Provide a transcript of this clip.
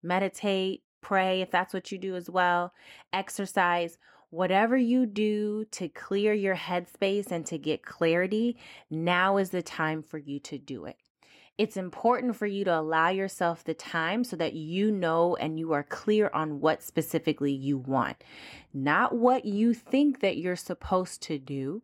meditate, pray if that's what you do as well. Exercise. Whatever you do to clear your headspace and to get clarity, now is the time for you to do it it's important for you to allow yourself the time so that you know and you are clear on what specifically you want not what you think that you're supposed to do